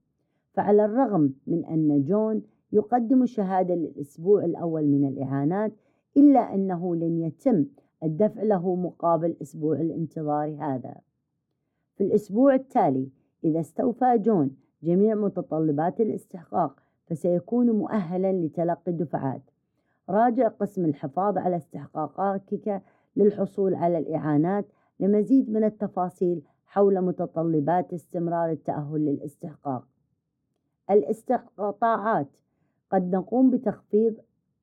فعلى الرغم من أن جون يقدم شهادة للأسبوع الأول من الإعانات إلا أنه لن يتم الدفع له مقابل أسبوع الانتظار هذا في الأسبوع التالي إذا استوفى جون جميع متطلبات الاستحقاق فسيكون مؤهلا لتلقي الدفعات راجع قسم الحفاظ على استحقاقاتك للحصول على الإعانات لمزيد من التفاصيل حول متطلبات استمرار التأهل للاستحقاق الاستقطاعات، قد نقوم بتخفيض